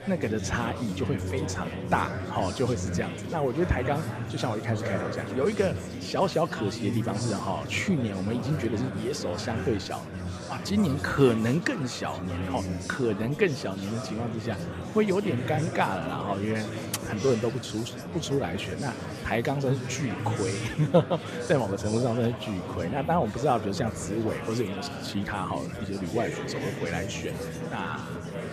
那个的差异就会非常大哈，就会是这样子。那我觉得台钢就像我一开始开头讲，有一个小小可惜的地方是哈，去年我们已经觉得是野手相对小年，哇，今年可能更小年哈，可能更小年的情况之下，会有点尴尬了啦哈，因为。很多人都不出不出来选，那台钢真是巨亏，在某个程度上真是巨亏。那当然我们不知道，比如像紫伟或者有没有其他哈一些旅外的选手会回来选，那